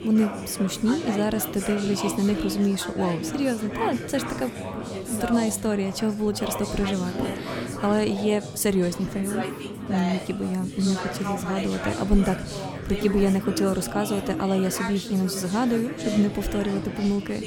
Вони смішні, і зараз ти дивлячись на них, розумієш, wow, серйозно, та, це ж така дурна історія, чого було через то переживати. Але є серйозні фейли, які би я не хотіла згадувати, або не так, про які би я не хотіла розказувати, але я собі їх іноді згадую, щоб не повторювати помилки.